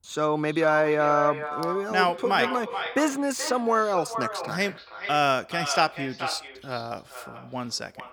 So maybe I'll uh, maybe i now, put Mike, my business somewhere else next time. I, uh, can I stop you just uh, for one second?